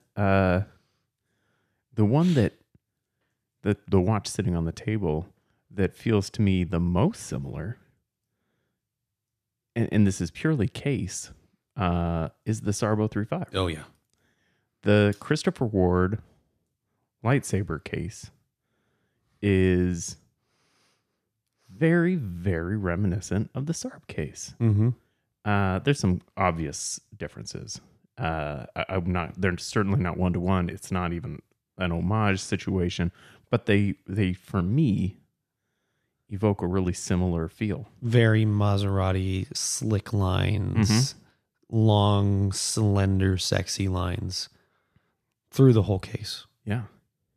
uh, the one that the the watch sitting on the table that feels to me the most similar. And, and this is purely case uh, is the sarbo 3.5 oh yeah the christopher ward lightsaber case is very very reminiscent of the Sarb case mm-hmm. uh, there's some obvious differences uh, I, i'm not they're certainly not one-to-one it's not even an homage situation but they they for me evoke a really similar feel very maserati slick lines mm-hmm. long slender sexy lines through the whole case yeah